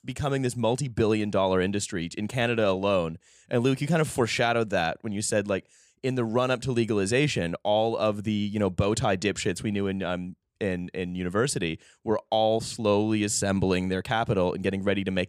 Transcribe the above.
becoming this multi-billion dollar industry in canada alone and luke you kind of foreshadowed that when you said like in the run-up to legalization all of the you know bow tie dipshits we knew in um in in university were all slowly assembling their capital and getting ready to